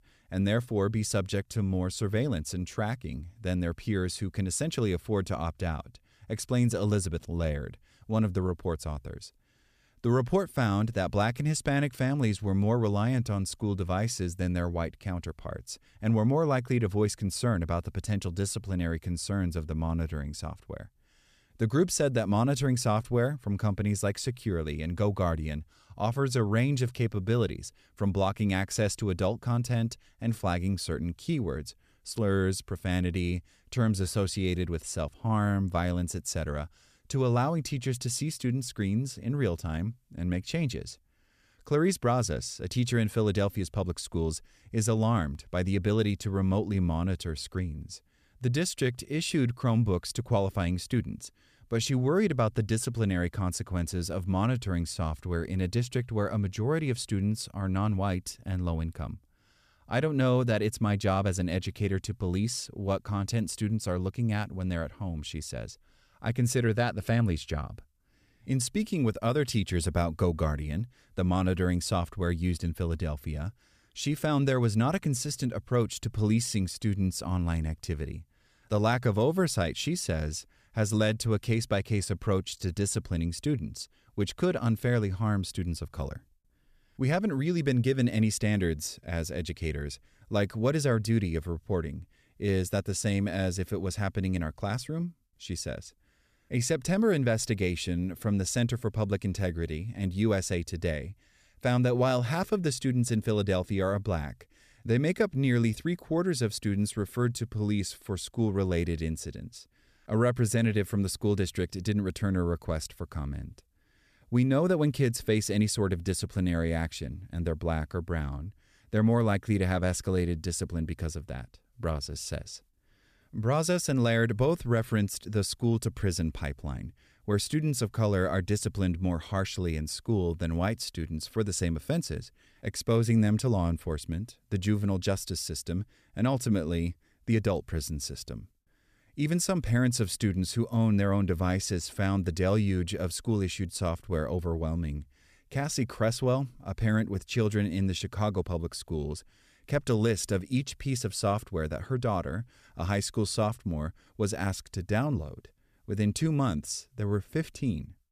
and therefore be subject to more surveillance and tracking than their peers who can essentially afford to opt out," explains Elizabeth Laird, one of the report's authors. The report found that black and Hispanic families were more reliant on school devices than their white counterparts, and were more likely to voice concern about the potential disciplinary concerns of the monitoring software. The group said that monitoring software from companies like Securely and GoGuardian offers a range of capabilities, from blocking access to adult content and flagging certain keywords — slurs, profanity, terms associated with self-harm, violence, etc to allowing teachers to see students' screens in real time and make changes. clarice brazos a teacher in philadelphia's public schools is alarmed by the ability to remotely monitor screens the district issued chromebooks to qualifying students but she worried about the disciplinary consequences of monitoring software in a district where a majority of students are non-white and low income. i don't know that it's my job as an educator to police what content students are looking at when they're at home she says. I consider that the family's job. In speaking with other teachers about GoGuardian, the monitoring software used in Philadelphia, she found there was not a consistent approach to policing students' online activity. The lack of oversight, she says, has led to a case by case approach to disciplining students, which could unfairly harm students of color. We haven't really been given any standards as educators, like what is our duty of reporting? Is that the same as if it was happening in our classroom? she says. A September investigation from the Center for Public Integrity and USA Today found that while half of the students in Philadelphia are black, they make up nearly three-quarters of students referred to police for school-related incidents. A representative from the school district didn't return a request for comment. "We know that when kids face any sort of disciplinary action, and they're black or brown, they're more likely to have escalated discipline because of that," Brazos says. Brazos and Laird both referenced the school-to-prison pipeline, where students of color are disciplined more harshly in school than white students for the same offenses, exposing them to law enforcement, the juvenile justice system, and ultimately the adult prison system. Even some parents of students who own their own devices found the deluge of school-issued software overwhelming. Cassie Cresswell, a parent with children in the Chicago public schools, kept a list of each piece of software that her daughter, a high school sophomore, was asked to download. Within two months, there were 15.